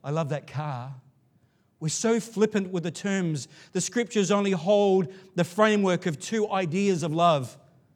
I love that car. We're so flippant with the terms. The scriptures only hold the framework of two ideas of love